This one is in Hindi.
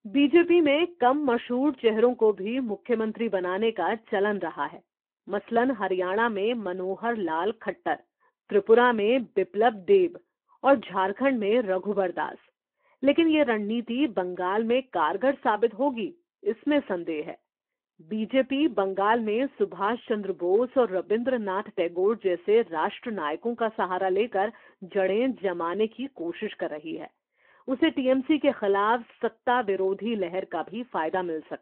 बीजेपी में कम मशहूर चेहरों को भी मुख्यमंत्री बनाने का चलन रहा है मसलन हरियाणा में मनोहर लाल खट्टर त्रिपुरा में बिप्लब देव और झारखंड में रघुवर दास लेकिन ये रणनीति बंगाल में कारगर साबित होगी इसमें संदेह है बीजेपी बंगाल में सुभाष चंद्र बोस और रविन्द्र नाथ टैगोर जैसे राष्ट्र नायकों का सहारा लेकर जड़े जमाने की कोशिश कर रही है उसे टीएमसी के खिलाफ सत्ता विरोधी लहर का भी फायदा मिल